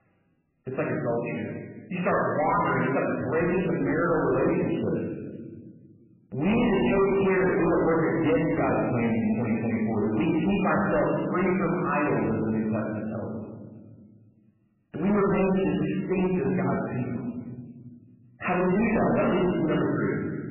it's like adultery you start wandering it's like breaking the marital relationship we need to take care that we don't work against god's plans in 2024 that we keep ourselves free from idols as the new testament tells us that we remain distinct as god's people how do we do that well that leads us to number 3